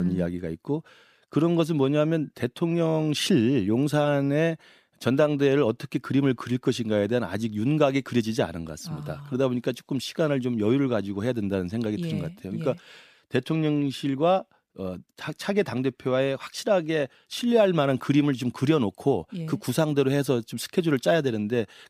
음. 이야기가 있고 그런 것은 뭐냐면 대통령실 용산에 전당대회를 어떻게 그림을 그릴 것인가에 대한 아직 윤곽이 그려지지 않은 것 같습니다. 아. 그러다 보니까 조금 시간을 좀 여유를 가지고 해야 된다는 생각이 예. 드는 것 같아요. 그러니까 예. 대통령실과 어~ 차계 당 대표와의 확실하게 신뢰할 만한 그림을 좀 그려놓고 예. 그 구상대로 해서 좀 스케줄을 짜야 되는데